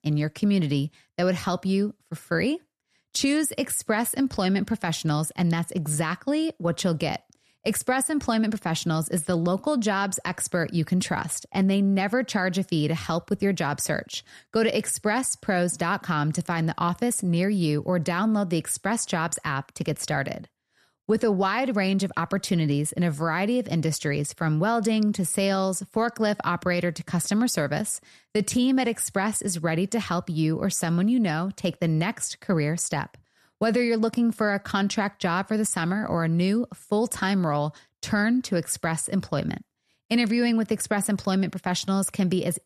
in your community that would help you for free? Choose Express Employment Professionals, and that's exactly what you'll get. Express Employment Professionals is the local jobs expert you can trust, and they never charge a fee to help with your job search. Go to expresspros.com to find the office near you or download the Express Jobs app to get started. With a wide range of opportunities in a variety of industries, from welding to sales, forklift operator to customer service, the team at Express is ready to help you or someone you know take the next career step. Whether you're looking for a contract job for the summer or a new full time role, turn to Express Employment. Interviewing with Express Employment professionals can be as